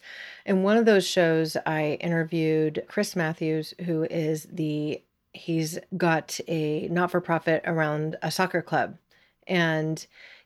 And one of those shows, I interviewed Chris Matthews, who is the, he's got a not for profit around a soccer club. And